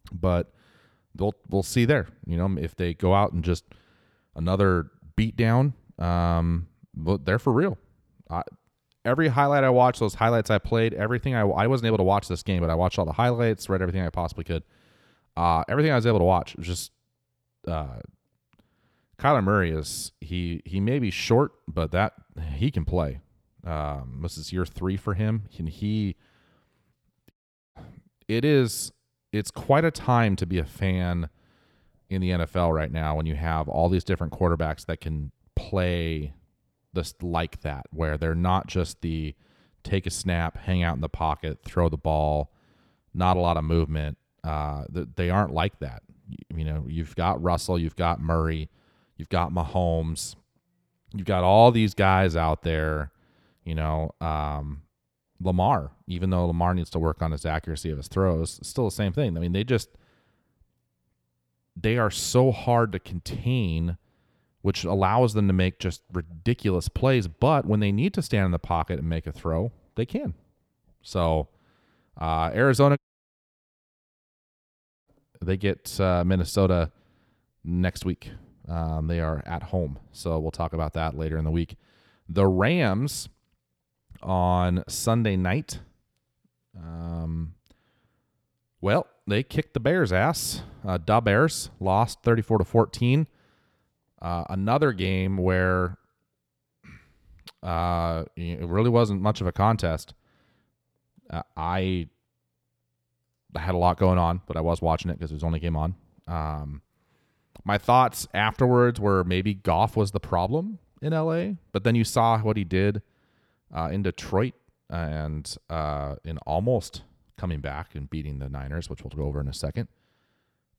but we'll we'll see there you know if they go out and just another beat down um but they're for real uh, every highlight i watched those highlights i played everything I, I wasn't able to watch this game but i watched all the highlights read everything i possibly could uh everything i was able to watch was just uh, Kyler Murray is he he may be short but that he can play Um this is year three for him can he, it is it's quite a time to be a fan in the NFL right now when you have all these different quarterbacks that can play this like that where they're not just the take a snap hang out in the pocket throw the ball not a lot of movement uh they aren't like that you know, you've got Russell, you've got Murray, you've got Mahomes, you've got all these guys out there. You know, um Lamar. Even though Lamar needs to work on his accuracy of his throws, it's still the same thing. I mean, they just—they are so hard to contain, which allows them to make just ridiculous plays. But when they need to stand in the pocket and make a throw, they can. So uh, Arizona They get uh, Minnesota next week. Um, they are at home, so we'll talk about that later in the week. The Rams on Sunday night. Um, well, they kicked the Bears' ass. Uh, da Bears lost thirty-four to fourteen. Uh, another game where uh, it really wasn't much of a contest. Uh, I. I had a lot going on, but I was watching it because it was only game on. Um, my thoughts afterwards were maybe golf was the problem in LA, but then you saw what he did uh, in Detroit and uh, in almost coming back and beating the Niners, which we'll go over in a second.